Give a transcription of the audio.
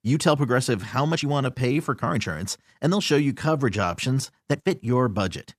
You tell Progressive how much you want to pay for car insurance, and they'll show you coverage options that fit your budget.